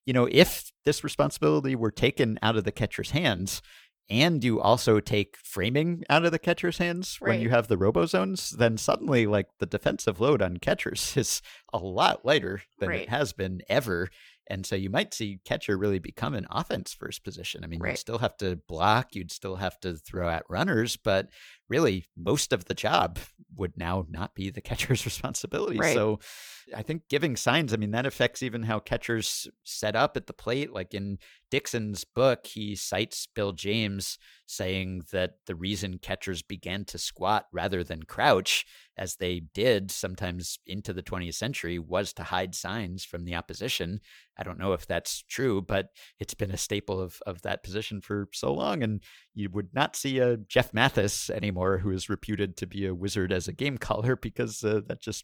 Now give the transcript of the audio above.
you know, if this responsibility were taken out of the catcher's hands, and you also take framing out of the catcher's hands right. when you have the robo zones, then suddenly like the defensive load on catchers is a lot lighter than right. it has been ever and so you might see catcher really become an offense first position i mean right. you still have to block you'd still have to throw at runners but Really, most of the job would now not be the catcher's responsibility. Right. So I think giving signs, I mean, that affects even how catchers set up at the plate. Like in Dixon's book, he cites Bill James saying that the reason catchers began to squat rather than crouch, as they did sometimes into the 20th century, was to hide signs from the opposition. I don't know if that's true, but it's been a staple of, of that position for so long. And you would not see a Jeff Mathis anymore who is reputed to be a wizard as a game caller because uh, that just